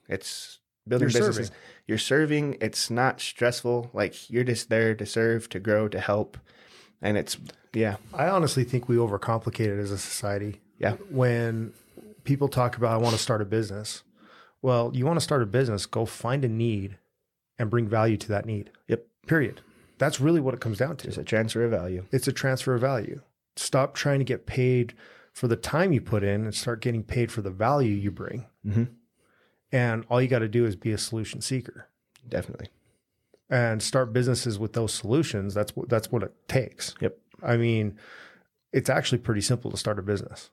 It's building you're businesses. Serving. You're serving. It's not stressful. Like you're just there to serve, to grow, to help. And it's yeah. I honestly think we overcomplicate it as a society. Yeah. When people talk about I want to start a business, well, you want to start a business, go find a need, and bring value to that need. Yep. Period. That's really what it comes down to. It's a transfer of value. It's a transfer of value. Stop trying to get paid for the time you put in, and start getting paid for the value you bring. Mm-hmm. And all you got to do is be a solution seeker. Definitely. And start businesses with those solutions. That's what. That's what it takes. Yep. I mean. It's actually pretty simple to start a business.